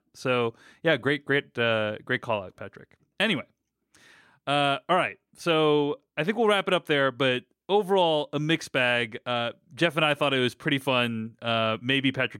so yeah great great uh, great call out patrick anyway Uh. all right so i think we'll wrap it up there but overall a mixed bag Uh. jeff and i thought it was pretty fun Uh. maybe